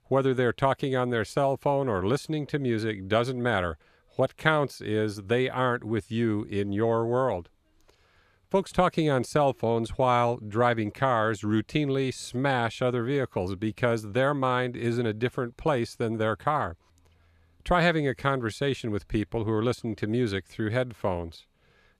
Whether they're talking on their cell phone or listening to music doesn't matter. What counts is they aren't with you in your world. Folks talking on cell phones while driving cars routinely smash other vehicles because their mind is in a different place than their car. Try having a conversation with people who are listening to music through headphones.